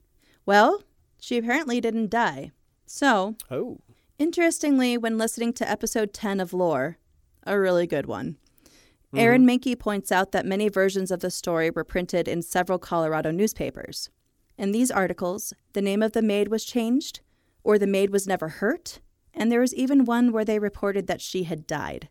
Well, she apparently didn't die. So oh. interestingly, when listening to episode ten of lore, a really good one, mm-hmm. Aaron Minky points out that many versions of the story were printed in several Colorado newspapers. In these articles, the name of the maid was changed, or the maid was never hurt, and there was even one where they reported that she had died.